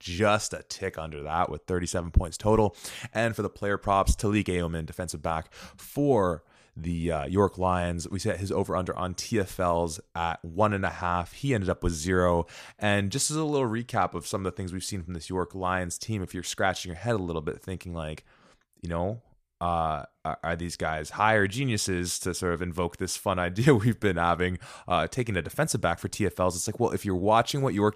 just a tick under that with 37 points total and for the player props to league aomen defensive back for the uh, York Lions, we set his over under on TFLs at one and a half. He ended up with zero. And just as a little recap of some of the things we've seen from this York Lions team, if you're scratching your head a little bit, thinking, like, you know, uh, are, are these guys higher geniuses to sort of invoke this fun idea we've been having, uh, taking a defensive back for TFLs? It's like, well, if you're watching what York